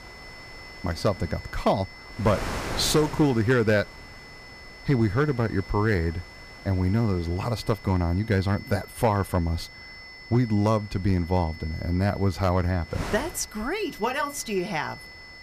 myself that got the call, but so cool to hear that hey, we heard about your parade and we know that there's a lot of stuff going on. You guys aren't that far from us, we'd love to be involved in it. And that was how it happened. That's great. What else do you have?